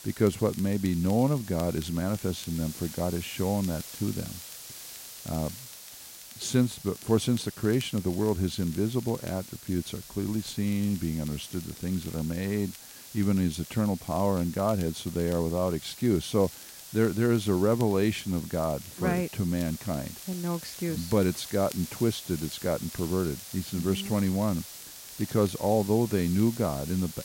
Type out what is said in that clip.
because what may be known of God is manifest in them, for God has shown that to them. Uh, since but for since the creation of the world his invisible attributes are clearly seen being understood the things that are made even his eternal power and godhead so they are without excuse so there there is a revelation of god for, right. to mankind and no excuse but it's gotten twisted it's gotten perverted he in mm-hmm. verse 21 because although they knew god in the